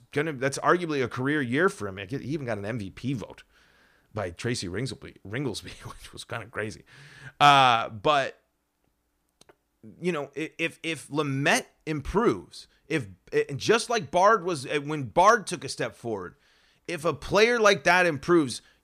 gonna—that's arguably a career year for him. He even got an MVP vote by Tracy Ringsby, Ringlesby, which was kind of crazy. Uh, but you know, if if, if Lament improves, if just like Bard was when Bard took a step forward, if a player like that improves,